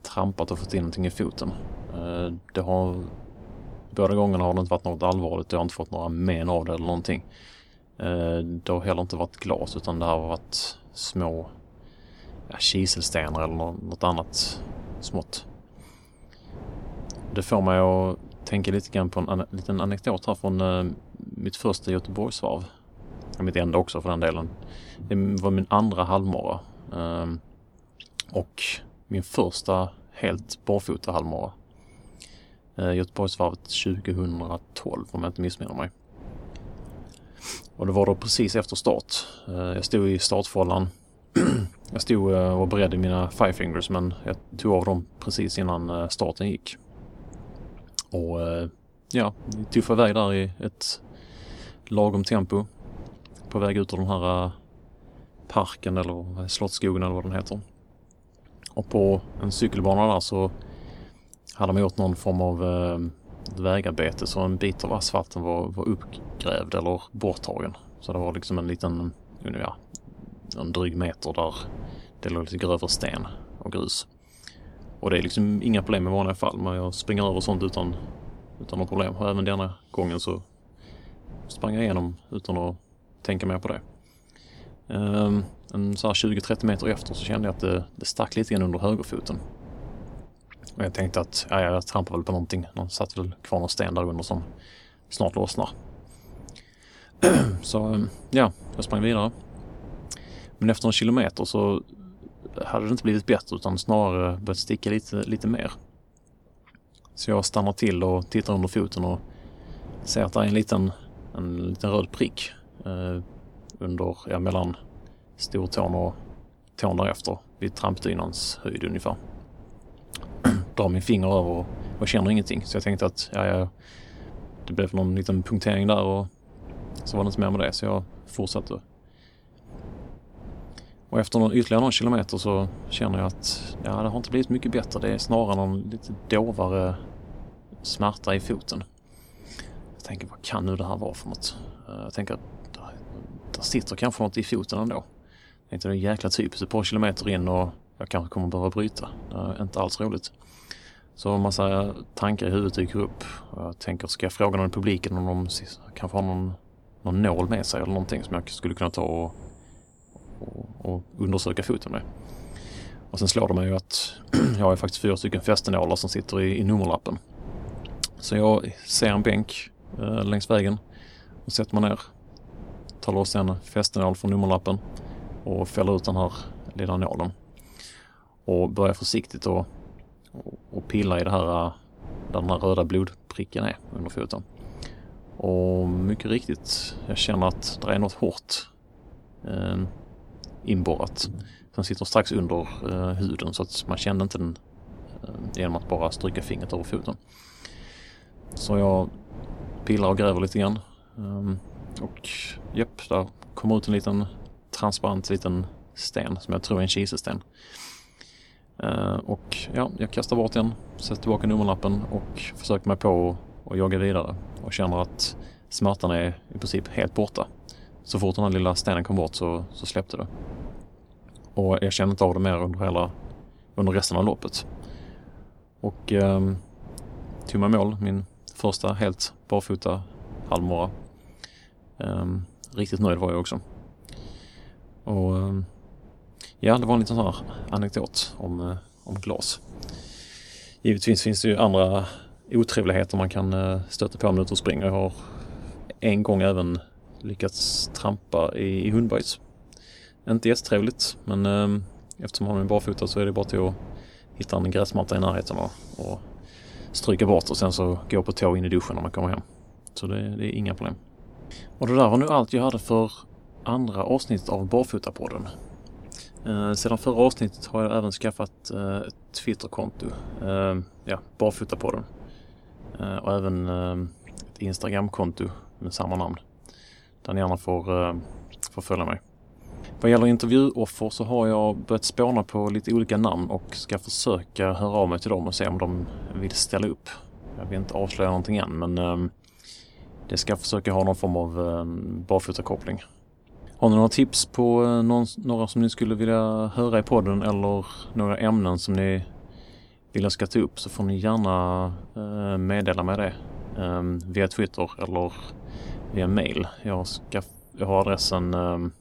trampat och fått in någonting i foten. Det har, båda gångerna har det inte varit något allvarligt och jag har inte fått några men av det eller någonting. Det har heller inte varit glas utan det har varit små ja, kiselstenar eller något annat smått. Det får mig att tänka lite grann på en an- liten anekdot här från eh, mitt första Göteborgsvarv. Ja, mitt enda också för den delen. Det var min andra halvmåra. Eh, och min första helt barfota halvmåra. Eh, Göteborgsvarvet 2012 om jag inte missminner mig. Och det var då precis efter start. Jag stod i startfållan. Jag stod och var beredd i mina five fingers men jag tog av dem precis innan starten gick. Och ja, vi tuffade iväg där i ett lagom tempo. På väg ut ur den här parken eller Slottsskogen eller vad den heter. Och på en cykelbana där så hade man gjort någon form av ett vägarbete så en bit av asfalten var, var uppgrävd eller borttagen. Så det var liksom en liten, ungefär, dryg meter där det låg lite grövre sten och grus. Och det är liksom inga problem i vanliga fall, men jag springer över och sånt utan, utan någon problem. Och även denna gången så sprang jag igenom utan att tänka mer på det. Ehm, en så här 20-30 meter efter så kände jag att det, det stack lite grann under högerfoten. Och jag tänkte att ej, jag trampade väl på någonting, Någon satt väl kvar någon stenar där under som snart lossnar. så ja, jag sprang vidare. Men efter en kilometer så hade det inte blivit bättre utan snarare börjat sticka lite lite mer. Så jag stannar till och tittar under foten och ser att det är en liten, en liten röd prick eh, under, ja, mellan stortån och tån därefter vid trampdynans höjd ungefär. dra min finger över och, och känner ingenting. Så jag tänkte att ja, ja, det blev någon liten punktering där och så var det inte mer med det, så jag fortsatte. Och efter ytterligare några kilometer så känner jag att ja, det har inte blivit mycket bättre. Det är snarare någon lite dovare smärta i foten. Jag tänker, vad kan nu det här vara för något? Jag tänker att det sitter kanske något i foten ändå. Jag är det är jäkla typ Ett par kilometer in och jag kanske kommer att behöva bryta, det är inte alls roligt. Så en massa tankar i huvudet dyker upp. Jag tänker, ska jag fråga någon i publiken om de kan har någon, någon nål med sig eller någonting som jag skulle kunna ta och, och, och undersöka foten med. Och sen slår det mig ju att jag har faktiskt fyra stycken fästenålar som sitter i, i nummerlappen. Så jag ser en bänk eh, längs vägen och sätter mig ner. Tar loss en fästenål från nummerlappen och fäller ut den här lilla nålen och börja försiktigt att pilla i det här, där den här röda blodpricken är under foten. Och mycket riktigt, jag känner att det är något hårt äh, inborrat. Den sitter strax under äh, huden så att man kände inte den äh, genom att bara stryka fingret över foten. Så jag pillar och gräver lite grann. Äh, och japp, yep, där kommer ut en liten transparent liten sten som jag tror är en kisesten. Uh, och ja, Jag kastar bort igen, sätter tillbaka nummerlappen och försöker mig på att jaga vidare och känner att smärtan är i princip helt borta. Så fort den här lilla stenen kom bort så, så släppte det. Och jag känner inte av det mer under, hela, under resten av loppet. Och um, tog mål, min första helt barfota halvmåra. Um, riktigt nöjd var jag också. Och, um, Ja, det var en liten sån här anekdot om, om glas. Givetvis finns det ju andra otrevligheter man kan stöta på om man inte springer. Jag har en gång även lyckats trampa i, i hundbajs. Inte så trevligt, men eh, eftersom man har en barfota så är det bara till att hitta en gräsmatta i närheten och, och stryka bort och sen så går på tåg in i duschen när man kommer hem. Så det, det är inga problem. Och det där var nu allt jag hade för andra avsnitt av den. Eh, sedan förra avsnittet har jag även skaffat eh, ett Twitter-konto, eh, ja, på dem, eh, Och även eh, ett Instagram-konto med samma namn. Där ni gärna får, eh, får följa mig. Vad gäller intervjuoffer så har jag börjat spåna på lite olika namn och ska försöka höra av mig till dem och se om de vill ställa upp. Jag vill inte avslöja någonting än men eh, det ska försöka ha någon form av eh, barfuta-koppling. Har ni några tips på någon, några som ni skulle vilja höra i podden eller några ämnen som ni vill jag ska ta upp så får ni gärna meddela mig med det via Twitter eller via mail. Jag ska ha adressen